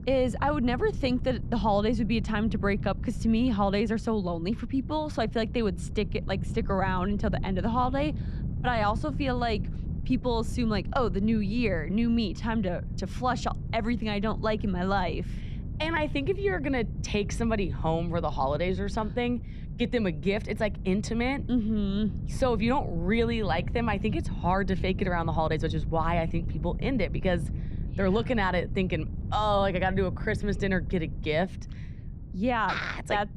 is I would never think that the holidays would be a time to break up because to me holidays are so lonely for people so I feel like they would stick it like stick around until the end of the holiday. But I also feel like people assume like, oh, the new year, new me time to to flush out everything I don't like in my life. And I think if you're gonna take somebody home for the holidays or something, get them a gift. it's like intimate mm-hmm. So if you don't really like them, I think it's hard to fake it around the holidays, which is why I think people end it because, they're looking at it thinking oh like i gotta do a christmas dinner get a gift yeah ah, it's that's like